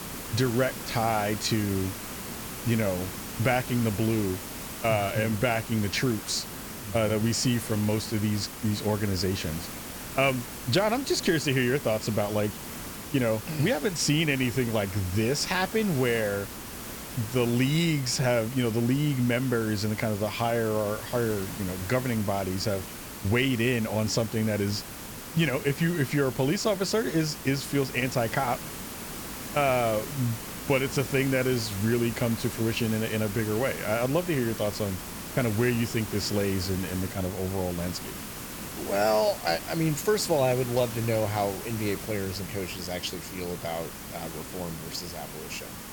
direct tie to, you know, backing the blue uh, mm-hmm. and backing the troops mm-hmm. uh, that we see from most of these these organizations. Um, John, I'm just curious to hear your thoughts about like, you know, we haven't seen anything like this happen where the leagues have you know the league members and the kind of the higher or higher you know governing bodies have weighed in on something that is you know if you if you're a police officer is is feels anti cop uh but it's a thing that has really come to fruition in a, in a bigger way i'd love to hear your thoughts on kind of where you think this lays in in the kind of overall landscape well i, I mean first of all i would love to know how nba players and coaches actually feel about uh, reform versus abolition